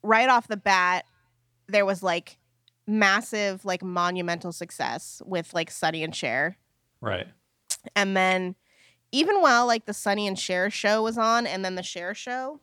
right off the bat there was like massive like monumental success with like Sunny and Cher, right, and then. Even while like the Sonny and Cher show was on, and then the Cher show,